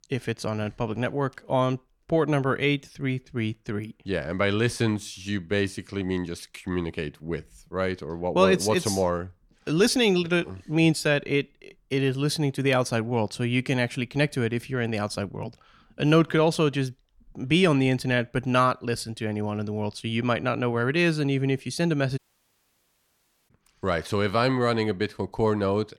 if it's on a public network on port number 8333 yeah and by listens you basically mean just communicate with right or what, well, what it's, what's it's... A more Listening means that it it is listening to the outside world, so you can actually connect to it if you're in the outside world. A node could also just be on the internet but not listen to anyone in the world, so you might not know where it is, and even if you send a message Right. So if I'm running a Bitcoin Core node